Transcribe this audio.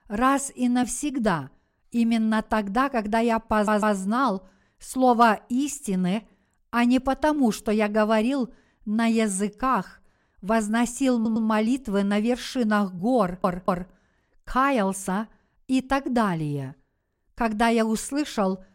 раз и навсегда. Именно тогда, когда я познал слово истины, а не потому, что я говорил на языках, возносил молитвы на вершинах гор, каялся и так далее. Когда я услышал